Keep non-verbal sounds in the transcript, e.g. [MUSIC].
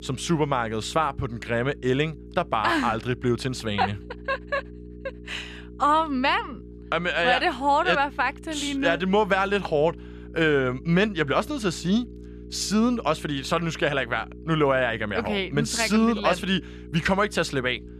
som supermarkedet svar på den grimme Elling, der bare [TRYK] aldrig blev til en svane. [TRYK] Åh oh, mand men, er ja, det hårdt at ja, være nu? Ja, det må være lidt hårdt øh, Men jeg bliver også nødt til at sige Siden, også fordi, så nu skal jeg heller ikke være Nu lover jeg, at jeg ikke mere okay, hård, Men siden, også land. fordi, vi kommer ikke til at slippe af